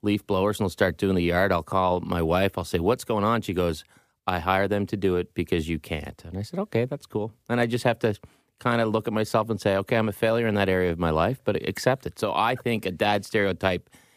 leaf blowers and they'll start doing the yard. I'll call my wife. I'll say, What's going on? She goes, I hire them to do it because you can't. And I said, Okay, that's cool. And I just have to kind of look at myself and say, Okay, I'm a failure in that area of my life, but accept it. So I think a dad stereotype